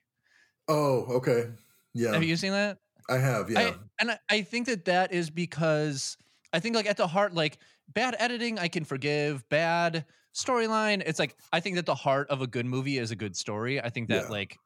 oh, okay, yeah, have you seen that? I have yeah I, and I, I think that that is because. I think, like, at the heart, like, bad editing, I can forgive, bad storyline. It's like, I think that the heart of a good movie is a good story. I think that, yeah. like,